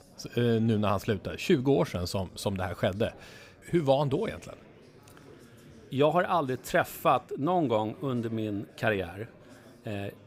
nu när han slutar, 20 år sedan som, som det här skedde. Hur var han då egentligen? Jag har aldrig träffat någon gång under min karriär,